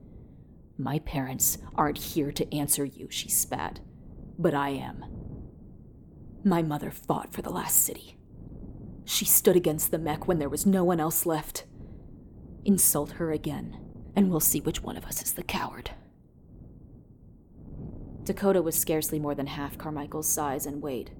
My parents aren't here to answer you, she spat, but I am. My mother fought for the last city. She stood against the mech when there was no one else left. Insult her again, and we'll see which one of us is the coward. Dakota was scarcely more than half Carmichael's size and weight,